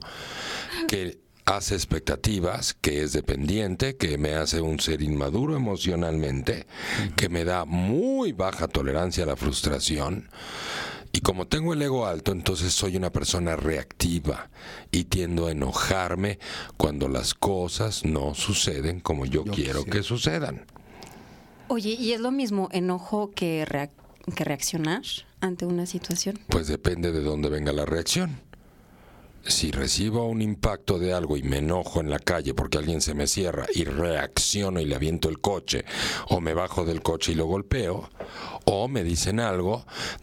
que... Hace expectativas, que es dependiente, que me hace un ser inmaduro emocionalmente, que me da muy baja tolerancia a la frustración. Y como tengo el ego alto, entonces soy una persona reactiva y tiendo a enojarme cuando las cosas no suceden como yo, yo quiero que, que sucedan. Oye, ¿y es lo mismo enojo que, rea- que reaccionar ante una situación? Pues depende de dónde venga la reacción si recibo un impacto de algo y me enojo en la calle porque alguien se me cierra y reacciono y le aviento el coche o me bajo del coche y lo golpeo o me dicen algo